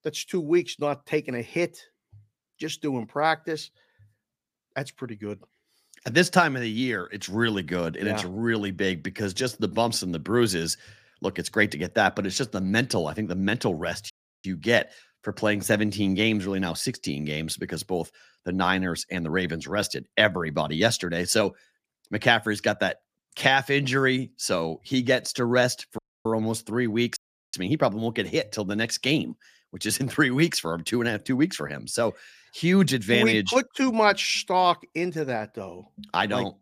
that's two weeks not taking a hit, just doing practice. That's pretty good. At this time of the year, it's really good and yeah. it's really big because just the bumps and the bruises. Look, it's great to get that. But it's just the mental, I think the mental rest you get for playing 17 games, really now 16 games, because both the Niners and the Ravens rested everybody yesterday. So McCaffrey's got that calf injury, so he gets to rest for almost three weeks. I mean, he probably won't get hit till the next game, which is in three weeks for him, two and a half, two weeks for him. So huge advantage. We put too much stock into that, though. I don't.